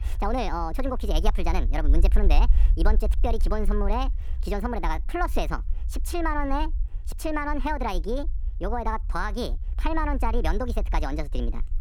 자, 오늘, 어, 초중고 퀴즈 애기아플 자는 여러분 문제 푸는데 이번 주에 특별히 기본 선물에 기존 선물에다가 플러스해서 17만원에 17만원 헤어드라이기 요거에다가 더하기 8만원짜리 면도기 세트까지 얹어서 드립니다.